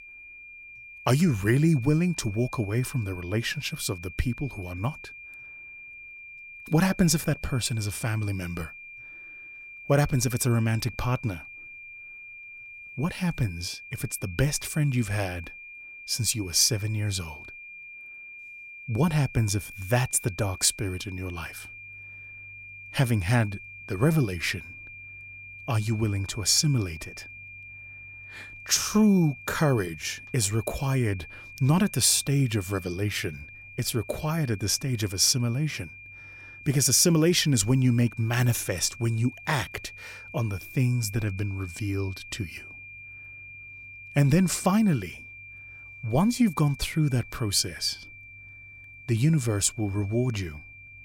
are you really willing to walk away from the relationships of the people who are not? What happens if that person is a family member? What happens if it's a romantic partner? What happens if it's the best friend you've had since you were seven years old? What happens if that's the dark spirit in your life? Having had the revelation, are you willing to assimilate it? True courage is required not at the stage of revelation, it's required at the stage of assimilation. Because assimilation is when you make manifest, when you act on the things that have been revealed to you. And then finally, once you've gone through that process, the universe will reward you